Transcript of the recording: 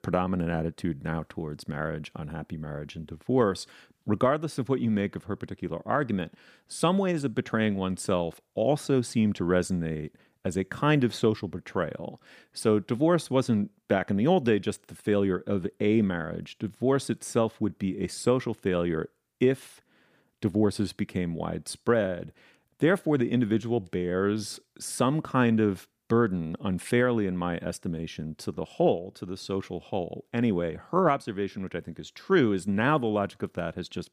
predominant attitude now towards marriage, unhappy marriage, and divorce. Regardless of what you make of her particular argument, some ways of betraying oneself also seem to resonate as a kind of social betrayal. So divorce wasn't back in the old day just the failure of a marriage. Divorce itself would be a social failure if divorces became widespread. Therefore the individual bears some kind of Burden unfairly, in my estimation, to the whole, to the social whole. Anyway, her observation, which I think is true, is now the logic of that has just